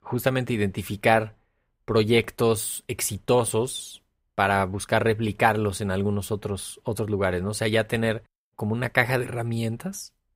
justamente identificar proyectos exitosos para buscar replicarlos en algunos otros otros lugares, no o sea ya tener como una caja de herramientas